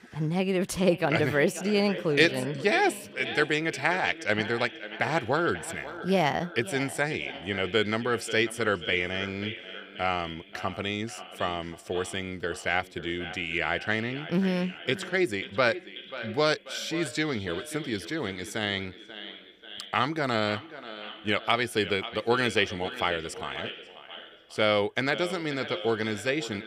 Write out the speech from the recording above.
a negative take on I mean, diversity and inclusion it's, yes they're being attacked i mean they're like bad words now yeah it's insane you know the number of states that are banning um, companies from forcing their staff to do dei training mm-hmm. it's crazy but what she's doing here what cynthia is doing is saying i'm gonna you know obviously the, the organization won't fire this client so, and that doesn't mean that the organization